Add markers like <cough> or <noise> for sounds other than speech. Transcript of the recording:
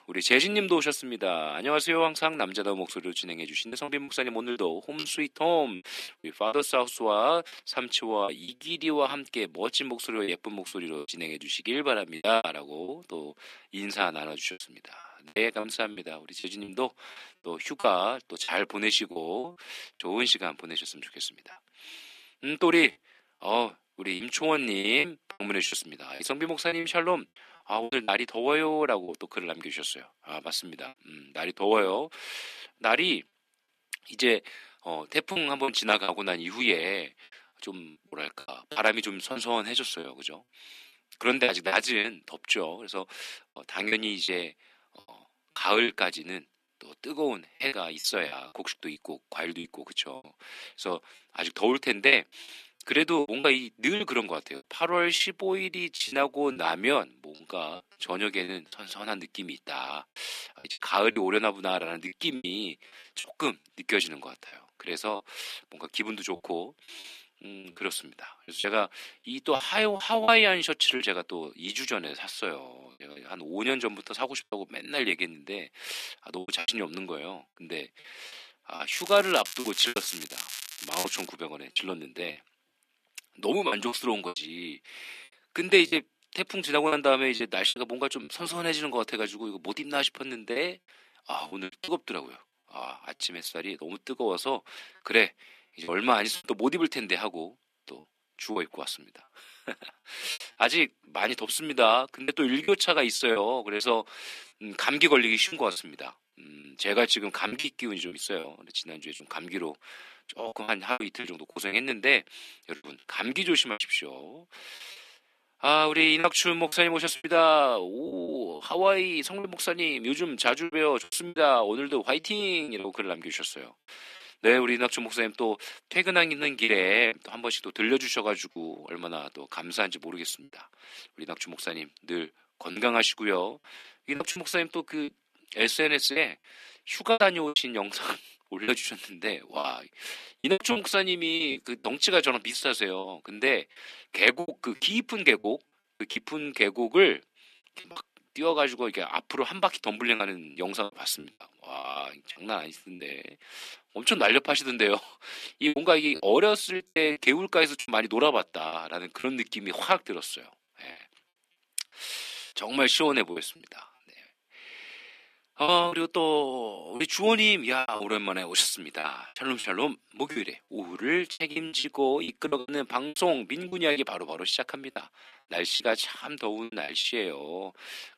우리 재진님도 오셨습니다 안녕하세요 항상 남자다운 목소리로 진행해주시는 성빈 목사님 오늘도 홈스윗 홈 우리 파더사우스와 삼치와 이기리와 함께 멋진 목소리로 예쁜 목소리로 진행해 주시길 바랍니다라고 또 인사 나눠주셨습니다 네 감사합니다 우리 재진님도 또 휴가 또잘 보내시고 좋은 시간 보내셨으면 좋겠습니다 음~ 또리 어~ 우리 임총원님 방문해 주셨습니다 이 성빈 목사님 샬롬 아 오늘 날이 더워요라고 또 글을 남겨주셨어요. 아 맞습니다. 음, 날이 더워요. 날이 이제 어, 태풍 한번 지나가고 난 이후에 좀 뭐랄까 바람이 좀 선선해졌어요. 그죠? 그런데 아직 낮은 덥죠. 그래서 어, 당연히 이제 어, 가을까지는 또 뜨거운 해가 있어야 곡식도 있고 과일도 있고 그렇죠. 그래서 아직 더울 텐데. 그래도 뭔가 이늘 그런 것 같아요. 8월 15일이 지나고 나면 뭔가 저녁에는 선선한 느낌이 있다. 아 이제 가을이 오려나 보나라는 느낌이 조금 느껴지는 것 같아요. 그래서 뭔가 기분도 좋고, 음 그렇습니다. 그래서 제가 이또 하와이안 셔츠를 제가 또 2주 전에 샀어요. 제가 한 5년 전부터 사고 싶다고 맨날 얘기했는데 아 너무 자신이 없는 거예요. 근데 아 휴가를 앞두고 질렀습니다. 15,900원에 질렀는데 너무 만족스러운 거지. 근데 이제 태풍 지나고 난 다음에 이제 날씨가 뭔가 좀 선선해지는 것 같아 가지고 이거 못 입나 싶었는데, 아, 오늘 뜨겁더라고요. 아, 아침 햇살이 너무 뜨거워서, 그래, 이제 얼마 안 있으면 또못 입을 텐데 하고 또 주워 입고 왔습니다. <laughs> 아직 많이 덥습니다. 근데 또 일교차가 있어요. 그래서 감기 걸리기 쉬운 것 같습니다. 음 제가 지금 감기 기운이 좀 있어요. 지난주에 좀 감기로. 조금 한 하루 이틀 정도 고생했는데, 여러분, 감기 조심하십시오. 아, 우리 이낙준 목사님 오셨습니다. 오, 하와이 성민 목사님, 요즘 자주 뵈어 좋습니다. 오늘도 화이팅! 이라고 글을 남겨주셨어요. 네, 우리 이낙준 목사님 또 퇴근항 있는 길에 또한 번씩 또 들려주셔가지고 얼마나 또 감사한지 모르겠습니다. 우리 이낙준 목사님 늘 건강하시고요. 이낙준 목사님 또그 SNS에 휴가 다녀오신 영상, 올려주셨는데 와 이낙주 목사님이 그 덩치가 저랑 비슷하세요 근데 계곡 그 깊은 계곡 그 깊은 계곡을 이렇게 막 뛰어가지고 이렇게 앞으로 한 바퀴 덤블링하는 영상을 봤습니다 와 장난 아니던데 엄청 날렵하시던데요 이 뭔가 이게 어렸을 때 개울가에서 좀 많이 놀아봤다라는 그런 느낌이 확 들었어요 예 네. 정말 시원해 보였습니다. 아 그리고 또 우리 주원님. 야, 오랜만에 오셨습니다. 샬롬 샬롬. 목요일에 오후를 책임지고 이끌어가는 방송 민군 이야기 바로 바로 시작합니다. 날씨가 참 더운 날씨에요